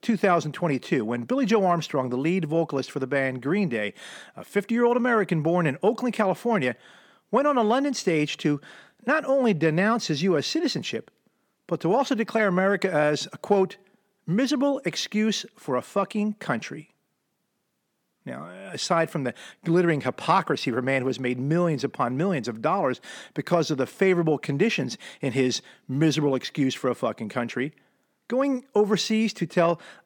when Billy Joe Armstrong, the lead vocalist for the band Green Day, a 50 year old American born in Oakland, California, went on a London stage to not only denounce his U.S. citizenship, but to also declare America as a quote, miserable excuse for a fucking country. Now, aside from the glittering hypocrisy of a man who has made millions upon millions of dollars because of the favorable conditions in his miserable excuse for a fucking country, going overseas to tell